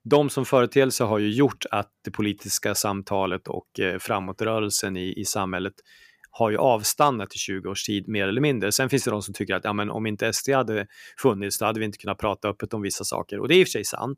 de som företeelse har ju gjort att det politiska samtalet och eh, framåtrörelsen i, i samhället har ju avstannat i 20 års tid, mer eller mindre. Sen finns det de som tycker att ja, men om inte SD hade funnits, så hade vi inte kunnat prata öppet om vissa saker. Och det är i och för sig